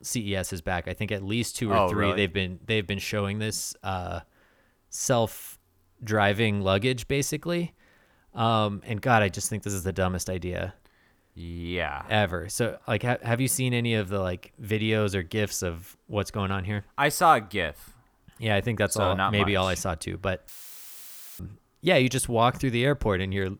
ces back i think at least two or oh, three really? they've been they've been showing this uh, self driving luggage basically um, and god i just think this is the dumbest idea yeah. Ever so like, ha- have you seen any of the like videos or gifs of what's going on here? I saw a gif. Yeah, I think that's so all. Maybe much. all I saw too. But yeah, you just walk through the airport and your